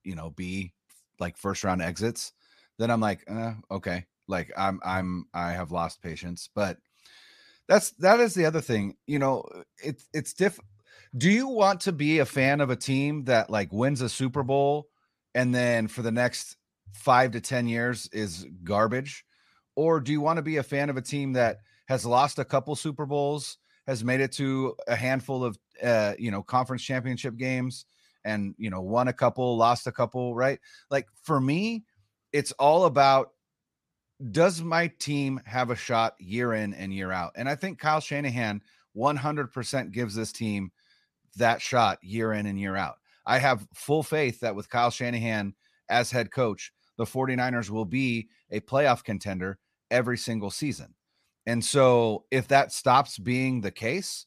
you know, B, like first round exits. Then I'm like, "Eh, okay, like I'm, I'm, I have lost patience. But that's, that is the other thing. You know, it's, it's diff. Do you want to be a fan of a team that like wins a Super Bowl and then for the next five to 10 years is garbage? Or do you want to be a fan of a team that, has lost a couple super bowls, has made it to a handful of uh you know conference championship games and you know won a couple lost a couple right? Like for me it's all about does my team have a shot year in and year out. And I think Kyle Shanahan 100% gives this team that shot year in and year out. I have full faith that with Kyle Shanahan as head coach, the 49ers will be a playoff contender every single season. And so, if that stops being the case,